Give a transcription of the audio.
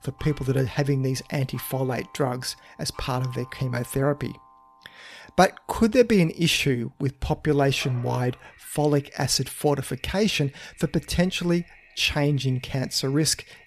for people that are having these antifolate drugs as part of their chemotherapy. But could there be an issue with population-wide folic acid fortification for potentially changing cancer risk